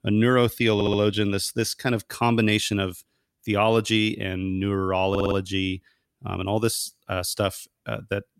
A neurotheologian. This this kind of combination of theology and neurology um, and all this uh, stuff uh, that